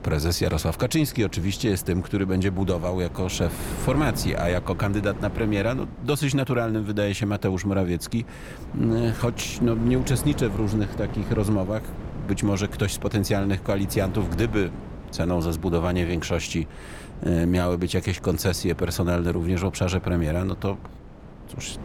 Prezes Jarosław Kaczyński oczywiście jest tym, który będzie budował jako szef formacji, a jako kandydat na premiera, no, dosyć naturalnym wydaje się Mateusz Morawiecki. Choć no, nie uczestniczę w różnych takich rozmowach, być może ktoś z potencjalnych koalicjantów, gdyby ceną za zbudowanie większości miały być jakieś koncesje personalne również w obszarze premiera, no to. Cóż,